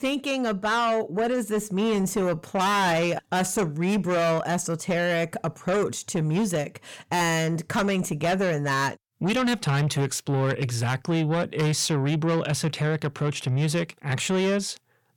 about what does this mean to apply a cerebral esoteric approach to music and coming together in that. We don't have time to explore exactly what a cerebral esoteric approach to music actually is,